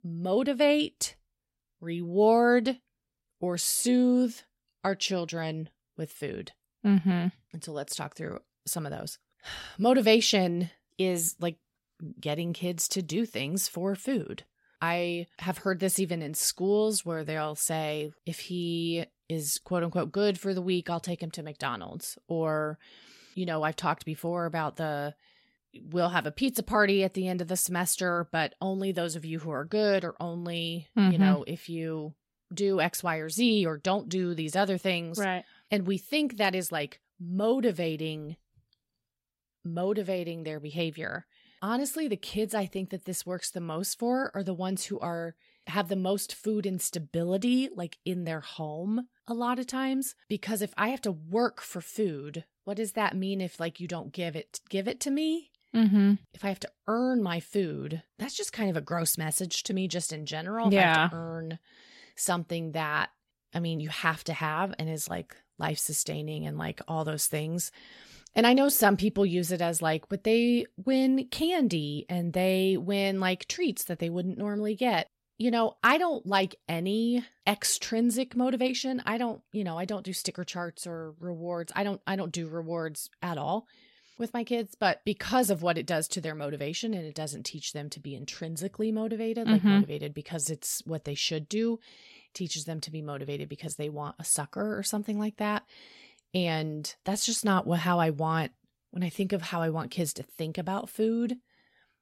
motivate. Reward or soothe our children with food. Mm -hmm. And so let's talk through some of those. Motivation is like getting kids to do things for food. I have heard this even in schools where they'll say, if he is quote unquote good for the week, I'll take him to McDonald's. Or, you know, I've talked before about the we'll have a pizza party at the end of the semester, but only those of you who are good or only, mm-hmm. you know, if you do X, Y, or Z or don't do these other things. Right. And we think that is like motivating motivating their behavior. Honestly, the kids I think that this works the most for are the ones who are have the most food instability, like in their home a lot of times. Because if I have to work for food, what does that mean if like you don't give it give it to me? Mm-hmm. If I have to earn my food, that's just kind of a gross message to me, just in general. If yeah I have to earn something that I mean you have to have and is like life sustaining and like all those things and I know some people use it as like but they win candy and they win like treats that they wouldn't normally get. you know, I don't like any extrinsic motivation i don't you know I don't do sticker charts or rewards i don't I don't do rewards at all with my kids but because of what it does to their motivation and it doesn't teach them to be intrinsically motivated mm-hmm. like motivated because it's what they should do it teaches them to be motivated because they want a sucker or something like that and that's just not how i want when i think of how i want kids to think about food